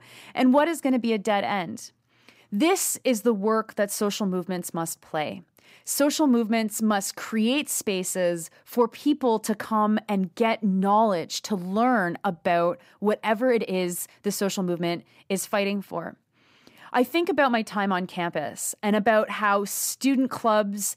and what is going to be a dead end? This is the work that social movements must play. Social movements must create spaces for people to come and get knowledge to learn about whatever it is the social movement is fighting for. I think about my time on campus and about how student clubs